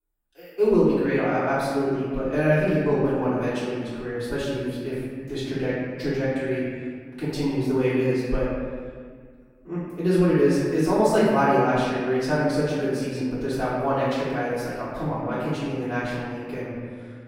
It will be great, absolutely. But and I think he will win one eventually in his career, especially if, if this traje- trajectory continues the way it is. But it is what it is. It's almost like Vladdy last year, where he's having such a good season, but there's that one extra guy that's like, oh come on, why can't you be in the National League? And